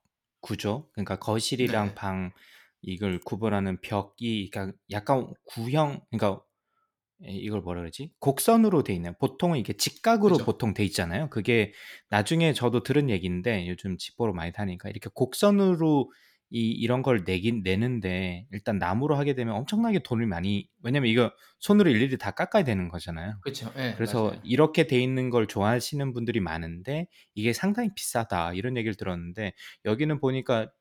구조 그러니까 거실이랑 방 이걸 구분하는 벽이 약간 구형 그러니까 이걸 뭐라 그러지 곡선으로 되어 있는 보통 은 이게 직각으로 그렇죠? 보통 돼 있잖아요 그게 나중에 저도 들은 얘기인데 요즘 집보로 많이 타니까 이렇게 곡선으로 이 이런 걸 내긴 내는데 일단 나무로 하게 되면 엄청나게 돈을 많이 왜냐면 이거 손으로 일일이 다 깎아야 되는 거잖아요. 그렇죠. 네, 그래서 맞아요. 이렇게 돼 있는 걸 좋아하시는 분들이 많은데 이게 상당히 비싸다 이런 얘기를 들었는데 여기는 보니까